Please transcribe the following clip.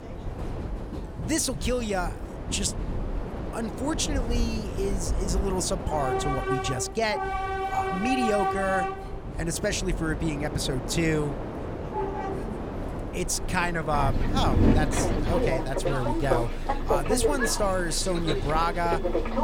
this will kill you, just. Unfortunately, is is a little subpar to what we just get, uh, mediocre, and especially for it being episode two. It's kind of a oh, that's okay. That's where we go. Uh, this one stars Sonia Braga uh,